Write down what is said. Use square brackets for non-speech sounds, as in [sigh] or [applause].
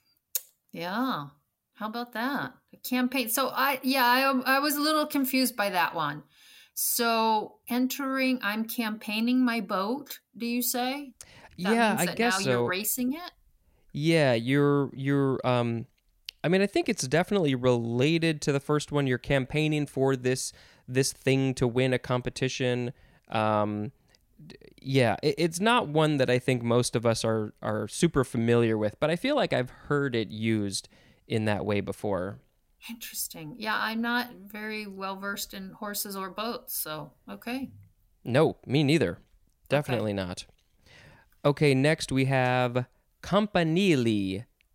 [laughs] yeah how about that a campaign so i yeah I, I was a little confused by that one so entering i'm campaigning my boat do you say that yeah means that I guess now so. you're racing it yeah you're you're um i mean i think it's definitely related to the first one you're campaigning for this this thing to win a competition um d- yeah it, it's not one that i think most of us are are super familiar with but i feel like i've heard it used in that way before. Interesting. Yeah, I'm not very well versed in horses or boats, so okay. No, me neither. Definitely okay. not. Okay, next we have Campanile.